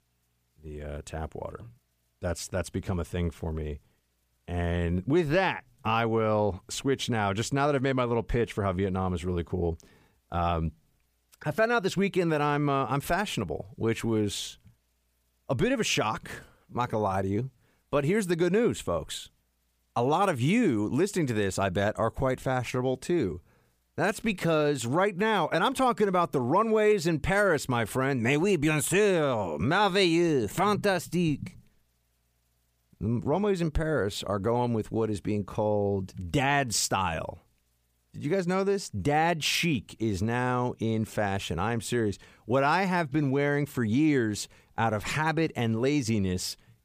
the uh, tap water. That's, that's become a thing for me. And with that, I will switch now. Just now that I've made my little pitch for how Vietnam is really cool, um, I found out this weekend that I'm, uh, I'm fashionable, which was a bit of a shock. I'm not going to lie to you. But here's the good news, folks a lot of you listening to this, I bet, are quite fashionable too that's because right now, and i'm talking about the runways in paris, my friend, mais oui, bien sûr, merveilleux, fantastique. the runways in paris are going with what is being called dad style. did you guys know this? dad chic is now in fashion. i'm serious. what i have been wearing for years out of habit and laziness